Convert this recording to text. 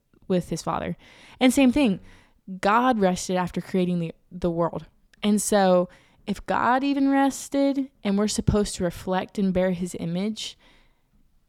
with his father and same thing god rested after creating the the world and so if god even rested and we're supposed to reflect and bear his image